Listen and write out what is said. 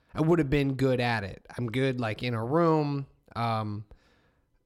i would have been good at it i'm good like in a room um